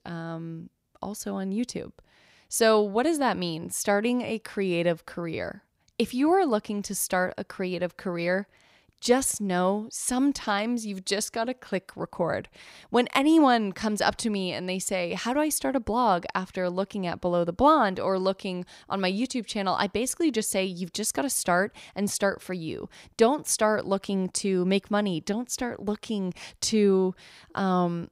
um Also on YouTube. So, what does that mean? Starting a creative career. If you are looking to start a creative career, just know sometimes you've just got to click record. When anyone comes up to me and they say, How do I start a blog after looking at Below the Blonde or looking on my YouTube channel? I basically just say, You've just got to start and start for you. Don't start looking to make money. Don't start looking to, um,